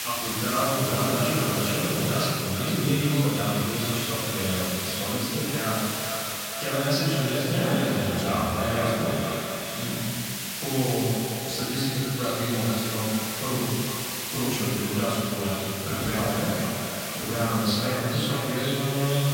ако трябва да говорим даже в навечерят на Балканските войни, ние имаме, да, разбира се, че София е столицата. Тя веднага след освобождението не е най-голяма българска. Yeah, това да, е ясно. Е. По статистиката, която има от едно първо проучване, демографско преброяване, преброяване на населението. София е на.